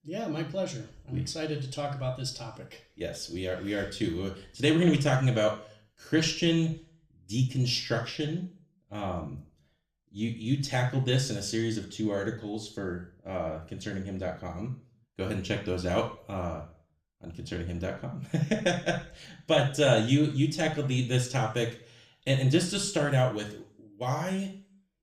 my pleasure. I'm we, excited to talk about this topic. Yes, we are. We are too. Today, we're going to be talking about Christian deconstruction. Um, you you tackled this in a series of two articles for uh, concerninghim.com. Go ahead and check those out uh, on concerninghim.com. but uh, you you tackled the, this topic, and, and just to start out with, why?